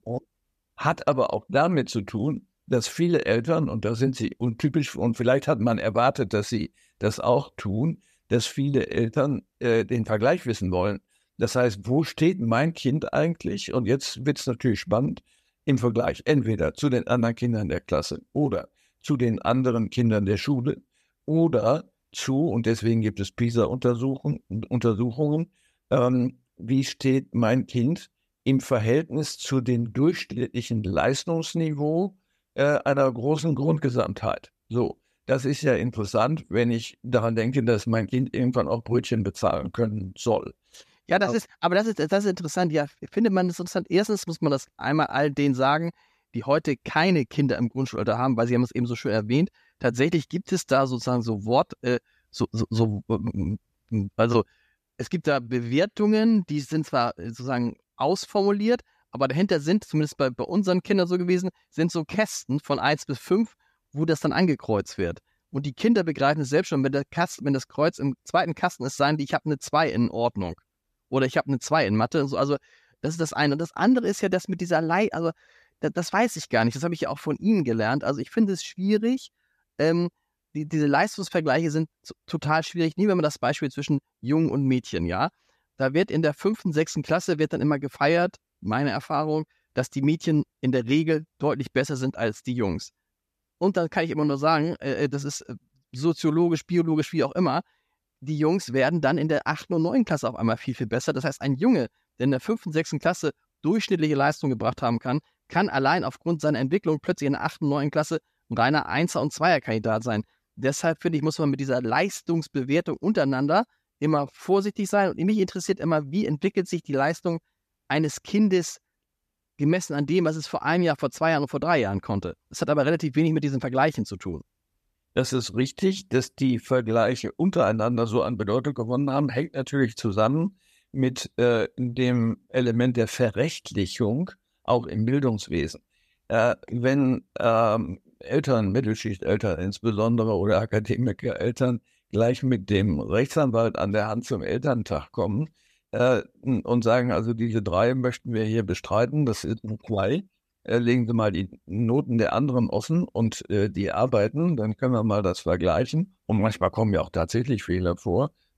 hat aber auch damit zu tun, dass viele Eltern, und da sind sie untypisch, und vielleicht hat man erwartet, dass sie das auch tun, dass viele Eltern äh, den Vergleich wissen wollen. Das heißt, wo steht mein Kind eigentlich? Und jetzt wird es natürlich spannend im Vergleich, entweder zu den anderen Kindern der Klasse oder zu den anderen Kindern der Schule oder zu, und deswegen gibt es PISA-Untersuchungen, äh, wie steht mein Kind? im Verhältnis zu dem durchschnittlichen Leistungsniveau äh, einer großen Grundgesamtheit. So, das ist ja interessant, wenn ich daran denke, dass mein Kind irgendwann auch Brötchen bezahlen können soll. Ja, das also, ist, aber das ist, das ist interessant. Ja, findet man das interessant. Erstens muss man das einmal all denen sagen, die heute keine Kinder im Grundschulalter haben, weil sie haben es eben so schön erwähnt. Tatsächlich gibt es da sozusagen so Wort, äh, so, so, so, also es gibt da Bewertungen, die sind zwar sozusagen. Ausformuliert, aber dahinter sind, zumindest bei, bei unseren Kindern so gewesen, sind so Kästen von 1 bis 5, wo das dann angekreuzt wird. Und die Kinder begreifen es selbst schon, wenn der wenn das Kreuz im zweiten Kasten ist, sagen die, ich habe eine 2 in Ordnung oder ich habe eine 2 in Mathe. So. Also das ist das eine. Und das andere ist ja, das mit dieser Lei, also da, das weiß ich gar nicht, das habe ich ja auch von Ihnen gelernt. Also ich finde es schwierig. Ähm, die, diese Leistungsvergleiche sind total schwierig, nie wenn man das Beispiel zwischen Jungen und Mädchen, ja. Da wird in der fünften, sechsten Klasse wird dann immer gefeiert. Meine Erfahrung, dass die Mädchen in der Regel deutlich besser sind als die Jungs. Und dann kann ich immer nur sagen, das ist soziologisch, biologisch, wie auch immer, die Jungs werden dann in der achten und neunten Klasse auf einmal viel, viel besser. Das heißt, ein Junge, der in der fünften, sechsten Klasse durchschnittliche Leistung gebracht haben kann, kann allein aufgrund seiner Entwicklung plötzlich in der achten, 9. Klasse ein reiner Einser- und Zweierkandidat sein. Deshalb finde ich, muss man mit dieser Leistungsbewertung untereinander immer vorsichtig sein. Und mich interessiert immer, wie entwickelt sich die Leistung eines Kindes gemessen an dem, was es vor einem Jahr, vor zwei Jahren und vor drei Jahren konnte. Das hat aber relativ wenig mit diesen Vergleichen zu tun. Das ist richtig, dass die Vergleiche untereinander so an Bedeutung gewonnen haben, hängt natürlich zusammen mit äh, dem Element der Verrechtlichung auch im Bildungswesen. Äh, wenn äh, Eltern, Mittelschichteltern insbesondere oder Akademiker Eltern gleich mit dem Rechtsanwalt an der Hand zum Elterntag kommen äh, und sagen, also diese drei möchten wir hier bestreiten, das ist Mukwai, äh, legen Sie mal die Noten der anderen offen und äh, die arbeiten, dann können wir mal das vergleichen. Und manchmal kommen ja auch tatsächlich Fehler vor,